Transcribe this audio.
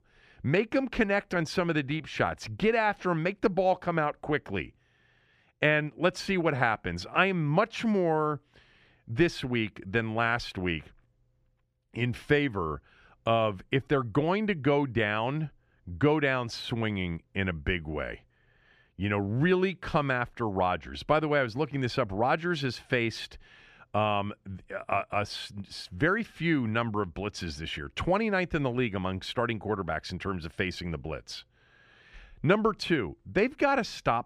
make them connect on some of the deep shots. Get after them, make the ball come out quickly. And let's see what happens. I'm much more this week than last week in favor of if they're going to go down, go down swinging in a big way. You know, really come after Rogers. By the way, I was looking this up. Rogers has faced um a, a very few number of blitzes this year, 29th in the league among starting quarterbacks in terms of facing the blitz. Number two, they've got to stop